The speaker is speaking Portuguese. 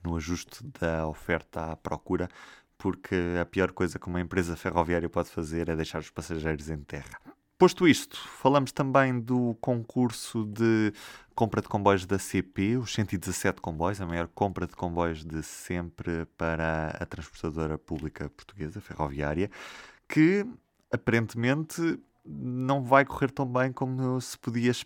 no ajuste da oferta à procura. Porque a pior coisa que uma empresa ferroviária pode fazer é deixar os passageiros em terra. Posto isto, falamos também do concurso de compra de comboios da CP, os 117 comboios, a maior compra de comboios de sempre para a transportadora pública portuguesa, ferroviária, que aparentemente não vai correr tão bem como se podia